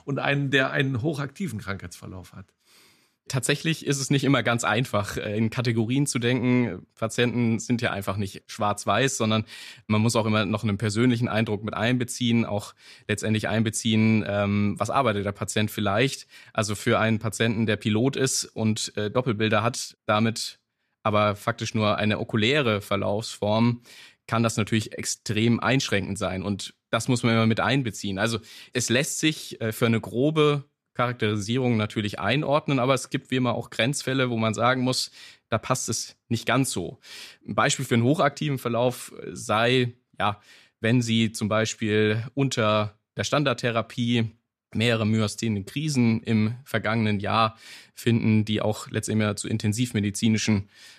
und einen, der einen hochaktiven Krankheitsverlauf hat? Tatsächlich ist es nicht immer ganz einfach, in Kategorien zu denken. Patienten sind ja einfach nicht schwarz-weiß, sondern man muss auch immer noch einen persönlichen Eindruck mit einbeziehen, auch letztendlich einbeziehen, was arbeitet der Patient vielleicht? Also für einen Patienten, der Pilot ist und Doppelbilder hat, damit aber faktisch nur eine okuläre Verlaufsform kann das natürlich extrem einschränkend sein. Und das muss man immer mit einbeziehen. Also es lässt sich für eine grobe Charakterisierung natürlich einordnen. Aber es gibt wie immer auch Grenzfälle, wo man sagen muss, da passt es nicht ganz so. Ein Beispiel für einen hochaktiven Verlauf sei, ja, wenn sie zum Beispiel unter der Standardtherapie Mehrere myoszenen Krisen im vergangenen Jahr finden, die auch letztendlich zu intensivmedizinischen